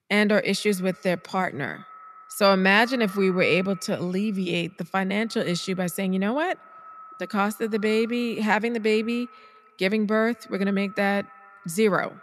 and or issues with their partner so imagine if we were able to alleviate the financial issue by saying, you know what? The cost of the baby, having the baby, giving birth, we're going to make that zero.